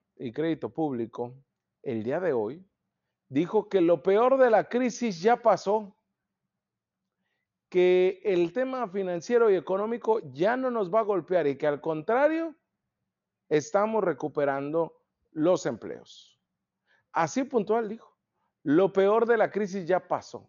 y Crédito Público el día de hoy dijo que lo peor de la crisis ya pasó que el tema financiero y económico ya no nos va a golpear y que al contrario, estamos recuperando los empleos. Así puntual dijo, lo peor de la crisis ya pasó,